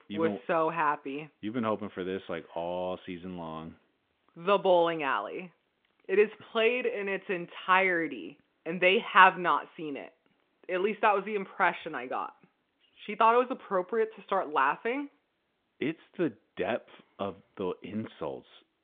you was were, so happy. You've been hoping for this like all season long. The bowling alley. It is played in its entirety, and they have not seen it. At least that was the impression I got. She thought it was appropriate to start laughing. It's the depth of the insults